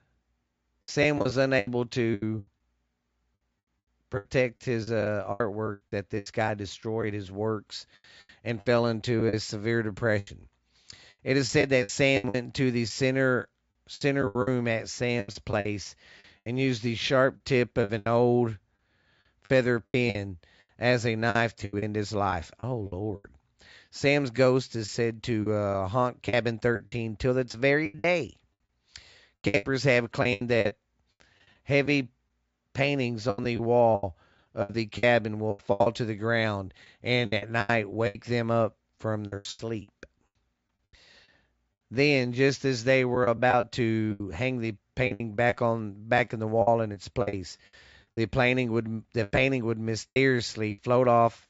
Sam was unable to protect his uh, artwork. That this guy destroyed his works, and fell into a severe depression. It is said that Sam went to the center center room at Sam's place, and used the sharp tip of an old feather pen as a knife to end his life. Oh Lord. Sam's ghost is said to uh, haunt Cabin Thirteen till its very day. Campers have claimed that heavy paintings on the wall of the cabin will fall to the ground and at night wake them up from their sleep. Then, just as they were about to hang the painting back on back in the wall in its place, the painting would the painting would mysteriously float off